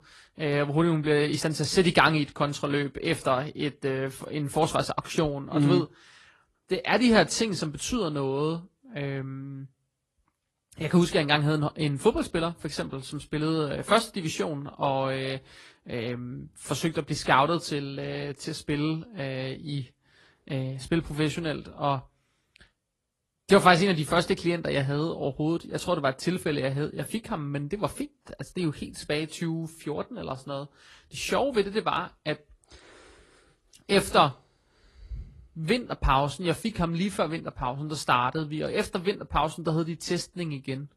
hvor hurtigt hun bliver i stand til at sætte i gang i et kontraløb efter et, en forsvarsaktion. Og du mm. ved, det er de her ting, som betyder noget. Øhm, jeg kan huske at jeg engang havde en, en fodboldspiller for eksempel, som spillede øh, første division og øh, øh, forsøgte at blive scoutet til øh, til at spille øh, i øh, spil professionelt. Og det var faktisk en af de første klienter jeg havde overhovedet. Jeg tror det var et tilfælde jeg havde. Jeg fik ham, men det var fint. Altså det er jo helt tilbage i 2014 eller sådan. Noget. Det sjove ved det det var, at efter vinterpausen, jeg fik ham lige før vinterpausen, der startede vi, og efter vinterpausen, der havde de testning igen.